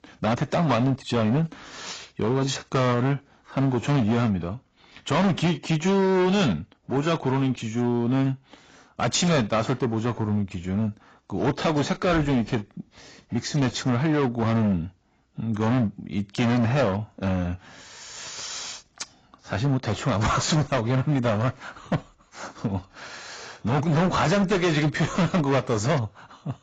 나한테 딱 맞는 디자인은 여러 가지 색깔을 사는 거 저는 이해합니다. 저는 기, 기준은 모자 고르는 기준은 아침에 나설 때 모자 고르는 기준은 그 옷하고 색깔을 좀 이렇게 믹스 매칭을 하려고 하는 거는 있기는 해요. 에. 사실 뭐 대충 아무 쓰고 나 오긴 합니다만 너무 너무 과장되게 지금 표현한 것 같아서.